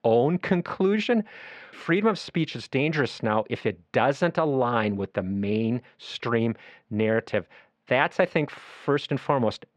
own conclusion. Freedom of speech is dangerous now if it doesn't align with the mainstream narrative. That's, I think, first and foremost,